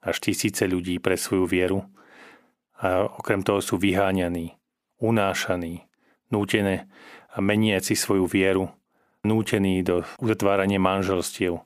až tisíce ľudí pre svoju vieru a okrem toho sú vyháňaní, unášaní, nútené a meniaci svoju vieru, nútení do uzatvárania manželstiev,